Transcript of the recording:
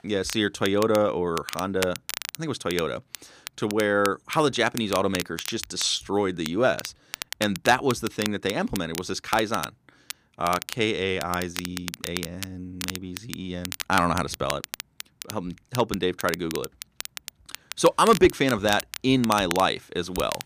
yeah, see your Toyota or Honda. I think it was Toyota. To where how the Japanese automakers just destroyed the U.S. and that was the thing that they implemented was this kaizen, Uh, K-A-I-Z-A-N maybe Z-E-N. I don't know how to spell it. helping, Helping Dave try to Google it. So I'm a big fan of that in my life as well.